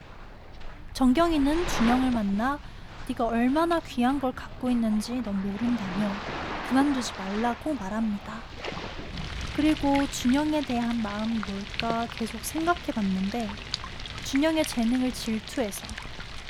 정경이는 준영을 만나 네가 얼마나 귀한 걸 갖고 있는지 넌 모른다며 그만두지 말라고 말합니다. 그리고 준영에 대한 마음이 뭘까 계속 생각해 봤는데 준영의 재능을 질투해서